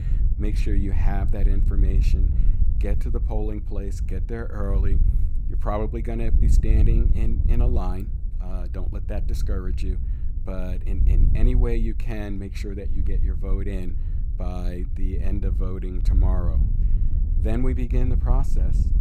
Make sure you have that information. Get to the polling place, get there early. You're probably gonna be standing in, in a line. Uh, don't let that discourage you. But in, in any way you can, make sure that you get your vote in by the end of voting tomorrow. Then we begin the process